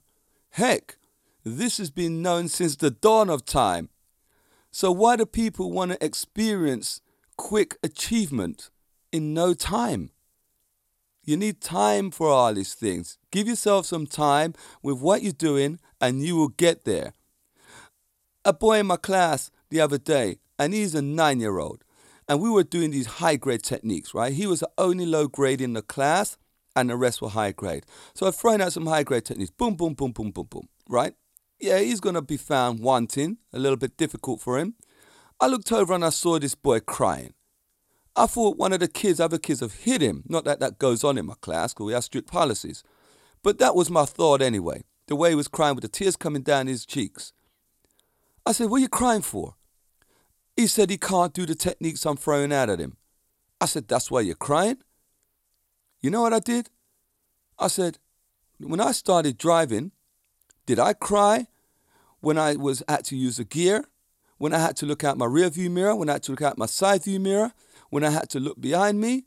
Heck, this has been known since the dawn of time. So, why do people want to experience quick achievement in no time? You need time for all these things. Give yourself some time with what you're doing, and you will get there. A boy in my class the other day, and he's a nine year old. And we were doing these high grade techniques, right? He was the only low grade in the class, and the rest were high grade. So I've thrown out some high grade techniques boom, boom, boom, boom, boom, boom, right? Yeah, he's gonna be found wanting, a little bit difficult for him. I looked over and I saw this boy crying. I thought one of the kids, other kids have hit him. Not that that goes on in my class, because we have strict policies. But that was my thought anyway, the way he was crying with the tears coming down his cheeks. I said, What are you crying for? He said he can't do the techniques I'm throwing out at him. I said that's why you're crying. You know what I did? I said when I started driving, did I cry when I was had to use the gear? When I had to look out my rear view mirror, when I had to look out my side view mirror, when I had to look behind me,